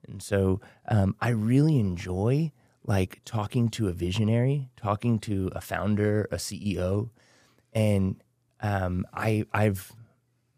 and so um, I really enjoy like talking to a visionary, talking to a founder, a CEO, and um, I I've